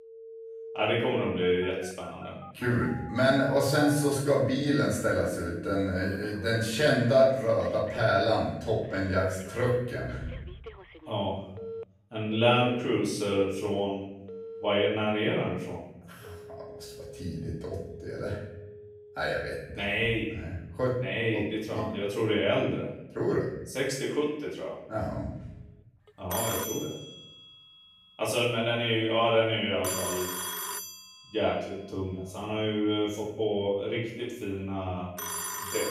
Ja, det kommer nog bli jättespännande. Kul. Men, och sen så ska bilen ställas ut, den, den kända röda pärlan Toppen Jack's Ja, en Land Cruiser från, var är, när är den ifrån? Ja, det måste vara tidigt 80 eller? Nej jag vet inte. Nej, Nej. 70, Nej 8, det tror jag, jag tror det är äldre. Tror du? 60-70 tror jag. Ja, jag tror det. Alltså, men den är ju, ja, den är ju i alla fall jäkligt Så alltså, Han har ju fått på riktigt fina